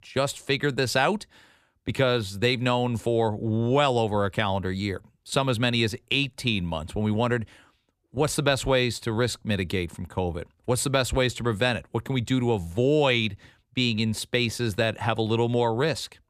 just figured this out because they've known for well over a calendar year, some as many as 18 months, when we wondered. What's the best ways to risk mitigate from COVID? What's the best ways to prevent it? What can we do to avoid being in spaces that have a little more risk?